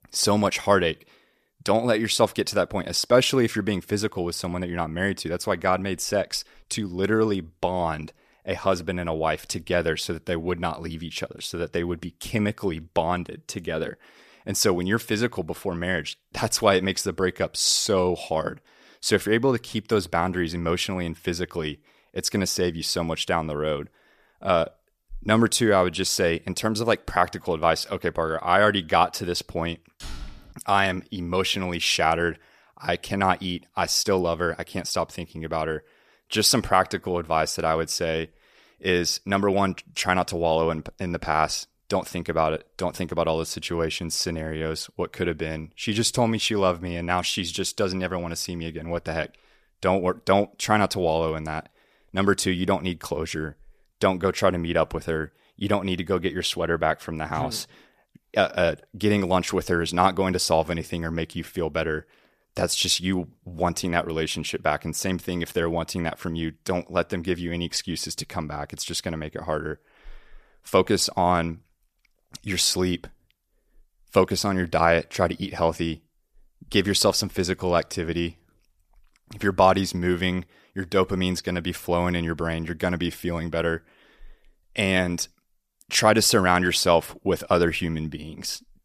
So much heartache. Don't let yourself get to that point, especially if you're being physical with someone that you're not married to. That's why God made sex to literally bond a husband and a wife together so that they would not leave each other, so that they would be chemically bonded together. And so, when you're physical before marriage, that's why it makes the breakup so hard. So, if you're able to keep those boundaries emotionally and physically, it's going to save you so much down the road. Uh, Number two, I would just say in terms of like practical advice, okay, Parker, I already got to this point. I am emotionally shattered. I cannot eat. I still love her. I can't stop thinking about her. Just some practical advice that I would say is number 1 try not to wallow in, in the past. Don't think about it. Don't think about all the situations, scenarios, what could have been. She just told me she loved me and now she just doesn't ever want to see me again. What the heck? Don't don't try not to wallow in that. Number 2, you don't need closure. Don't go try to meet up with her. You don't need to go get your sweater back from the house. Right. Uh, uh, getting lunch with her is not going to solve anything or make you feel better that's just you wanting that relationship back and same thing if they're wanting that from you don't let them give you any excuses to come back it's just going to make it harder focus on your sleep focus on your diet try to eat healthy give yourself some physical activity if your body's moving your dopamine's going to be flowing in your brain you're going to be feeling better and Try to surround yourself with other human beings.